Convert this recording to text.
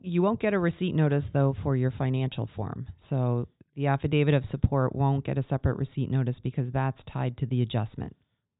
you won't get a receipt notice though for your financial form. So the affidavit of support won't get a separate receipt notice because that's tied to the adjustment.